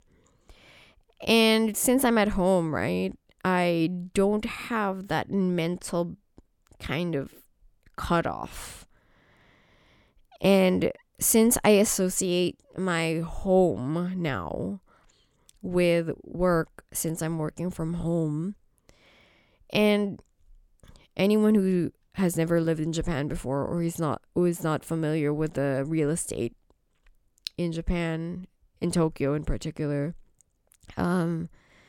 and since i'm at home right i don't have that mental kind of cut off and since i associate my home now with work since i'm working from home and Anyone who has never lived in Japan before, or he's not, who is not familiar with the real estate in Japan, in Tokyo in particular, um,